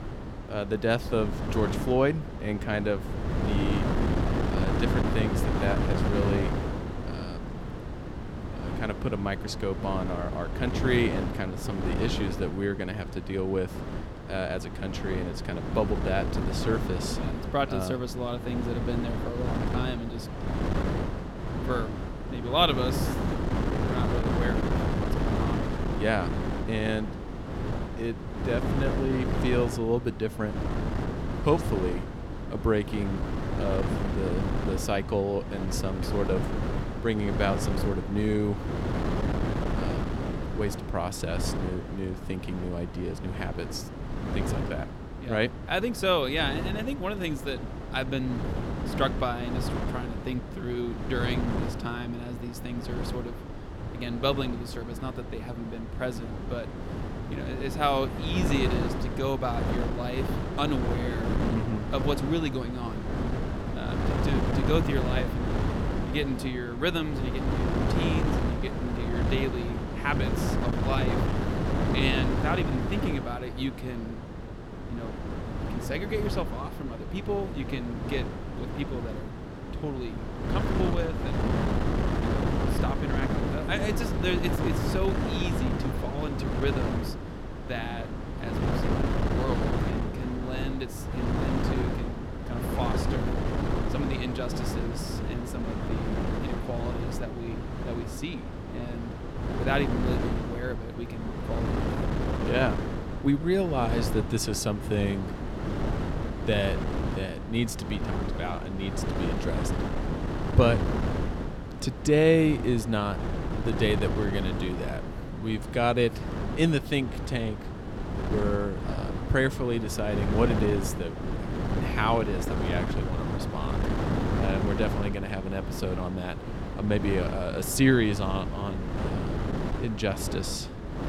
uh, the death of George Floyd and kind of the uh, different things that that has really um, uh, kind of put a microscope on our, our country and kind of some of the issues that we're going to have to deal with uh, as a country. And it's kind of bubbled that to the surface. Yeah, it's brought to uh, the surface a lot of things that have been there for a long time. And just for maybe a lot of us, we're not really aware of what's going on. Yeah, and it definitely feels a little bit different. Hopefully, a breaking of the the cycle and some yeah. sort of bringing about some sort of new um, ways to process, new new thinking, new ideas, new habits, things yeah. like that. Yeah. Right? I think so. Yeah, and I think one of the things that I've been struck by and just trying to think through during this time. And as these things are sort of, again, bubbling to the surface, not that they haven't been present, but, you know, it's how easy it is to go about your life, unaware mm-hmm. of what's really going on uh, to, to, to go through your life and you get into your rhythms and you get into your routines and you get into your daily habits of life. And without even thinking about it, you can, you know, you can segregate yourself off from other people you can get with people that are totally you're comfortable with and you know stop interacting with others it just there it's it's so easy to fall into rhythms that as we've seen in our world can can lend its, can lend to can kind of foster some of the injustices and some of the inequalities that we that we see and without even really being aware of it we can fall into that yeah we realize that this is something that that needs to be talked about and needs to be addressed but today is not the day that we're going to do that we've got it in the think tank we're um, prayerfully deciding what it is that w- and how it is that we actually want to respond uh, and we're definitely going to have an episode on that or maybe a, a series on on um, injustice